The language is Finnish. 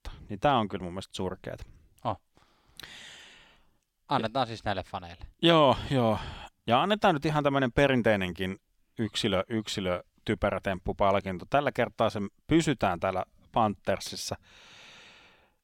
Niin tämä on kyllä mun mielestä oh. Annetaan siis näille faneille. Ja, joo, joo. Ja annetaan nyt ihan tämmöinen perinteinenkin yksilö, yksilö palkinto. Tällä kertaa se pysytään täällä Panthersissa.